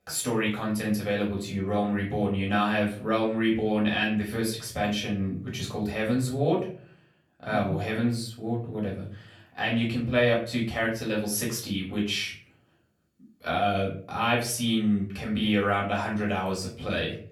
story content available to you realm reborn you now have realm reborn and the first expansion which is called heavens ward uh, or heavens ward whatever and you can play up to character level 60 which uh, i've seen can be around 100 hours of play